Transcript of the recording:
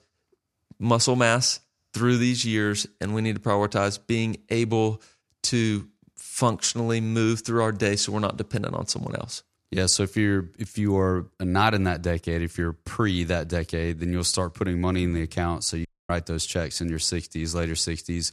muscle mass through these years and we need to prioritize being able to functionally move through our day so we're not dependent on someone else yeah so if you're if you are not in that decade if you're pre that decade then you'll start putting money in the account so you write those checks in your 60s later 60s